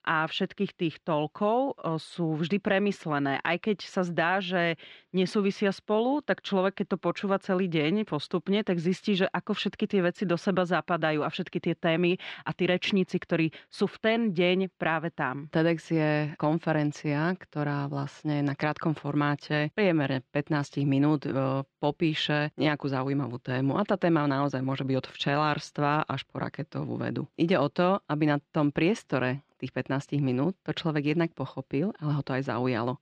a všetkých tých toľkov sú vždy premyslené. Aj keď sa zdá, že nesúvisia spolu, tak človek, keď to počúva celý deň postupne, tak zistí, že ako všetky tie veci do seba zapadajú a všetky tie témy a tie rečníci, ktorí sú v ten deň práve tam. TEDx je konferencia, ktorá vlastne na krátkom formáte priemerne 15 minút popíše nejakú zaujímavú tému. A tá téma naozaj môže byť od včelárstva až po raketovú vedu. Ide o to, aby na tom priestore tých 15 minút, to človek jednak pochopil, ale ho to aj zaujalo.